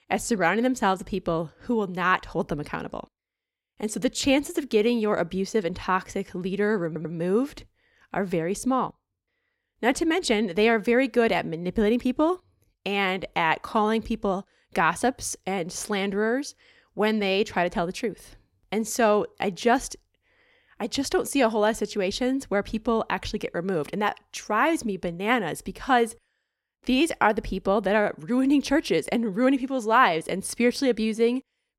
at surrounding themselves with people who will not hold them accountable. And so the chances of getting your abusive and toxic leader removed are very small. Not to mention, they are very good at manipulating people and at calling people gossips and slanderers when they try to tell the truth. And so I just I just don't see a whole lot of situations where people actually get removed. And that drives me bananas because these are the people that are ruining churches and ruining people's lives and spiritually abusing